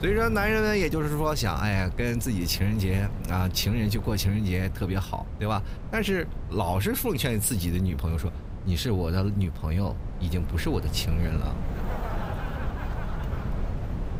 所以说，男人呢，也就是说想，哎呀，跟自己情人节啊，情人去过情人节特别好，对吧？但是老是奉劝自己的女朋友说：“你是我的女朋友，已经不是我的情人了。